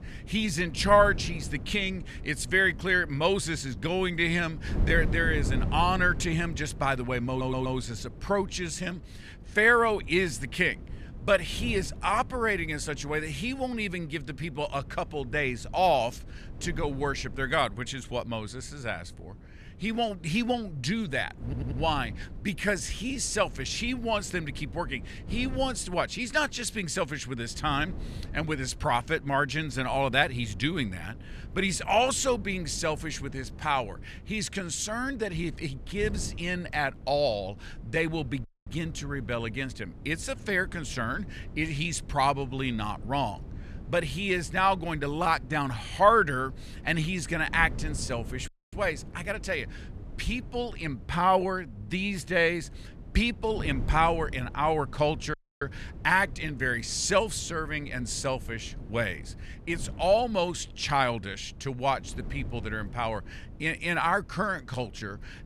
He's in charge. He's the king. It's very clear Moses is going to him. There, there is an honor to him just by the way Moses approaches him. Pharaoh is the king, but he is operating in such a way that he won't even give the people a couple days off to go worship their God, which is what Moses has asked for he won't he won't do that why because he's selfish he wants them to keep working he wants to watch he's not just being selfish with his time and with his profit margins and all of that he's doing that but he's also being selfish with his power he's concerned that if he gives in at all they will begin to rebel against him it's a fair concern it, he's probably not wrong but he is now going to lock down harder and he's going to act in selfish ways i got to tell you People in power these days, people in power in our culture, act in very self-serving and selfish ways. It's almost childish to watch the people that are in power in, in our current culture